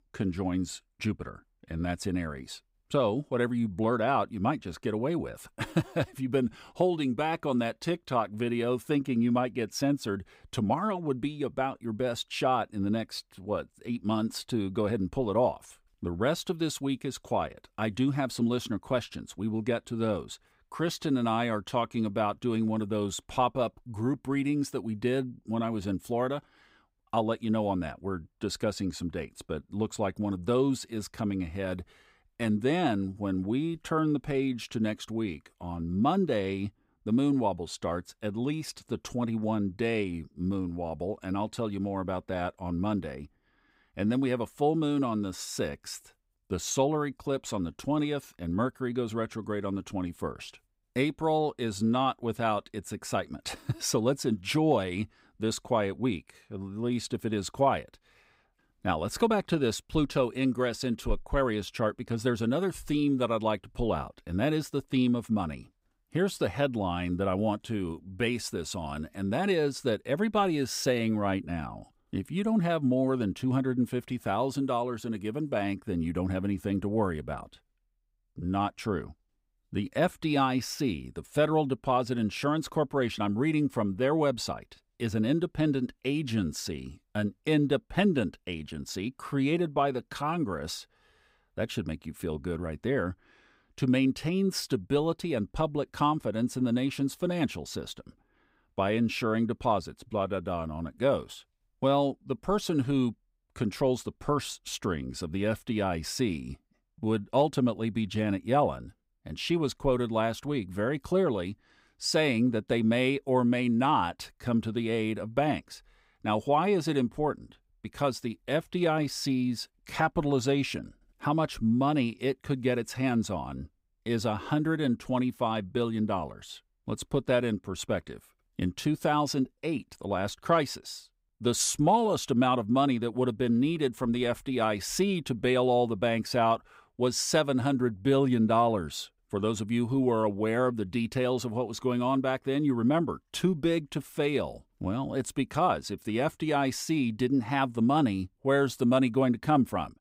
conjoins Jupiter, and that's in Aries. So whatever you blurt out, you might just get away with. if you've been holding back on that TikTok video thinking you might get censored, tomorrow would be about your best shot in the next, what, eight months to go ahead and pull it off. The rest of this week is quiet. I do have some listener questions, we will get to those. Kristen and I are talking about doing one of those pop up group readings that we did when I was in Florida. I'll let you know on that. We're discussing some dates, but looks like one of those is coming ahead. And then when we turn the page to next week on Monday, the moon wobble starts, at least the 21 day moon wobble. And I'll tell you more about that on Monday. And then we have a full moon on the 6th. The solar eclipse on the 20th and Mercury goes retrograde on the 21st. April is not without its excitement. So let's enjoy this quiet week, at least if it is quiet. Now let's go back to this Pluto ingress into Aquarius chart because there's another theme that I'd like to pull out, and that is the theme of money. Here's the headline that I want to base this on, and that is that everybody is saying right now. If you don't have more than $250,000 in a given bank, then you don't have anything to worry about. Not true. The FDIC, the Federal Deposit Insurance Corporation, I'm reading from their website, is an independent agency. An independent agency created by the Congress, that should make you feel good right there, to maintain stability and public confidence in the nation's financial system by insuring deposits, blah blah blah and on it goes. Well, the person who controls the purse strings of the FDIC would ultimately be Janet Yellen, and she was quoted last week very clearly saying that they may or may not come to the aid of banks. Now, why is it important? Because the FDIC's capitalization, how much money it could get its hands on, is $125 billion. Let's put that in perspective. In 2008, the last crisis, the smallest amount of money that would have been needed from the FDIC to bail all the banks out was $700 billion. For those of you who were aware of the details of what was going on back then, you remember too big to fail. Well, it's because if the FDIC didn't have the money, where's the money going to come from?